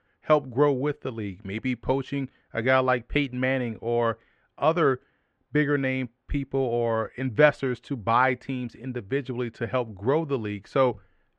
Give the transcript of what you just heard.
help grow with the league. Maybe poaching a guy like Peyton Manning or other bigger name people or investors to buy teams individually to help grow the league. So